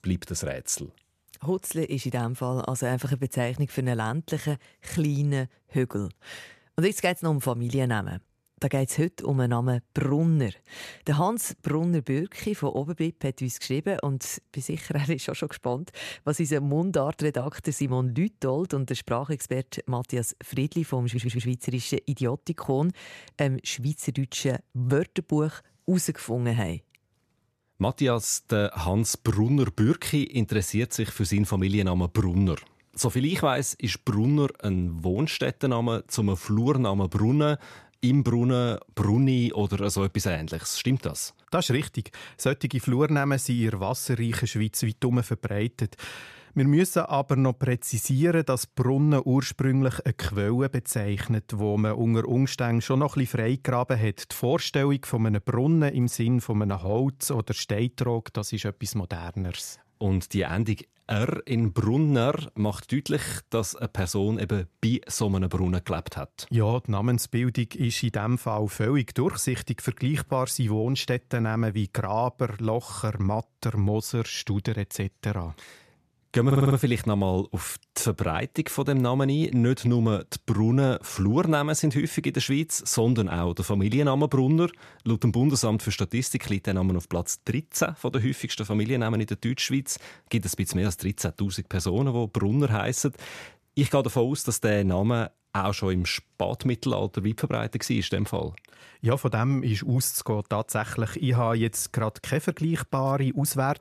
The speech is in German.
bleibt das Rätsel. «Hutzle» ist in diesem Fall also einfach eine Bezeichnung für einen ländlichen, kleinen Hügel. Und jetzt geht es noch um Familiennamen. Da geht es heute um einen Namen Brunner. Der Hans Brunner-Bürki von «Obenbib» hat uns geschrieben, und ich sicher, er ist schon gespannt, was unser mundart redakteur Simon Lüthold und der Sprachexperte Matthias Friedli vom Schweizerischen Idiotikon im Schweizerdeutschen Wörterbuch herausgefunden haben. Matthias, der Hans Brunner Bürki interessiert sich für seinen Familiennamen Brunner. Soviel ich weiß, ist Brunner ein Wohnstättenname zum Flurnamen Brunnen, im Brunnen Bruni oder so etwas Ähnliches. Stimmt das? Das ist richtig. Solche Flurnamen sind in der wasserreichen Schweiz weit verbreitet. Wir müssen aber noch präzisieren, dass Brunnen ursprünglich eine Quelle bezeichnet, wo man unter Umständen schon noch etwas freigraben hat. Die Vorstellung von einem Brunnen im Sinn von einem Holz- oder Steintrag, das ist etwas Modernes. Und die Endung «r» in Brunner macht deutlich, dass eine Person eben bei so einem Brunnen gelebt hat. Ja, die Namensbildung ist in diesem Fall völlig durchsichtig. Vergleichbar sind Wohnstätten Namen wie Graber, Locher, Matter, Moser, Studer etc. Gehen wir vielleicht nochmal auf die Verbreitung von dem Namen ein. Nicht nur die brunnen sind häufig in der Schweiz, sondern auch der Familienname Brunner. Laut dem Bundesamt für Statistik liegt der Name auf Platz 13 von den häufigsten Familiennamen in der Deutschschweiz. Es gibt ein mehr als 13'000 Personen, die Brunner heissen. Ich gehe davon aus, dass der Name auch schon im Spätmittelalter weit verbreitet war, in von Fall. Ja, von dem ist auszugehen tatsächlich. Ich habe jetzt gerade keine vergleichbare